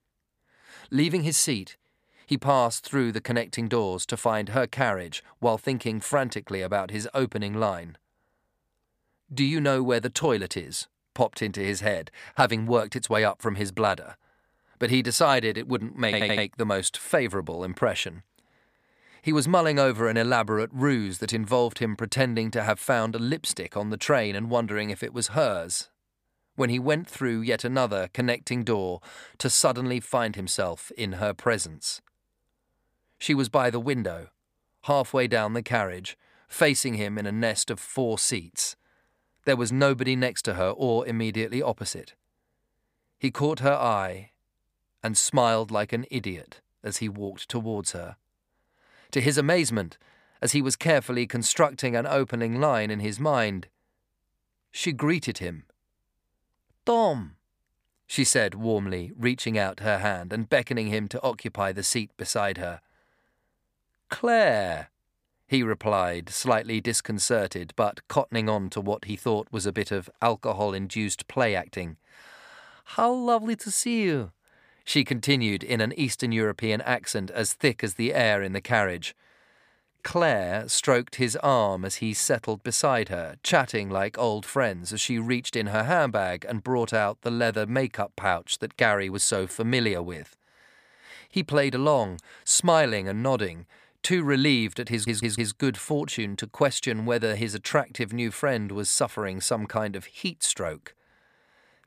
Leaving his seat, he passed through the connecting doors to find her carriage while thinking frantically about his opening line. Do you know where the toilet is? Popped into his head, having worked its way up from his bladder. But he decided it wouldn't make the most favourable impression. He was mulling over an elaborate ruse that involved him pretending to have found a lipstick on the train and wondering if it was hers, when he went through yet another connecting door to suddenly find himself in her presence. She was by the window, halfway down the carriage, facing him in a nest of four seats there was nobody next to her or immediately opposite he caught her eye and smiled like an idiot as he walked towards her to his amazement as he was carefully constructing an opening line in his mind she greeted him tom she said warmly reaching out her hand and beckoning him to occupy the seat beside her claire he replied, slightly disconcerted, but cottoning on to what he thought was a bit of alcohol induced play acting. How lovely to see you, she continued in an Eastern European accent as thick as the air in the carriage. Claire stroked his arm as he settled beside her, chatting like old friends as she reached in her handbag and brought out the leather makeup pouch that Gary was so familiar with. He played along, smiling and nodding. Too relieved at his good fortune to question whether his attractive new friend was suffering some kind of heat stroke.